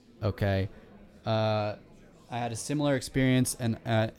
okay? Uh, I had a similar experience, and uh,